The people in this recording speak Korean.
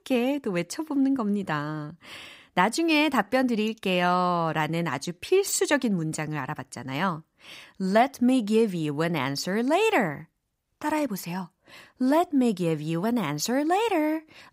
또 외쳐보는 겁니다. 나중에 답변 드릴게요. 라는 아주 필수적인 문장을 알아봤잖아요. Let me give you an answer later. 따라 해보세요. Let me give you an answer later.